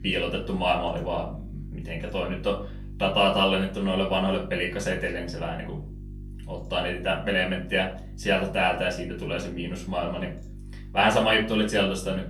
piilotettu maailma oli, vaan mitenkä toi nyt on dataa tallennettu noille vanhoille pelikaseiteille, niin se vähän niin kuin ottaa niitä elementtejä sieltä täältä ja siitä tulee se miinusmaailma. Niin vähän sama juttu oli että sieltä, sitä